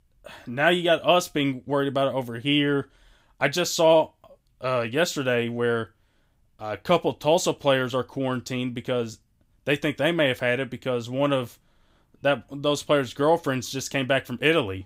now you got us being worried about it over here i just saw uh, yesterday where a couple of tulsa players are quarantined because they think they may have had it because one of that those players girlfriends just came back from italy